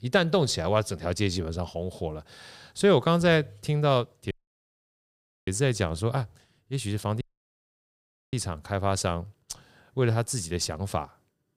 。一旦动起来，哇，整条街基本上红火了。所以我刚才听到铁子在讲说，啊，也许是房地产开发商为了他自己的想法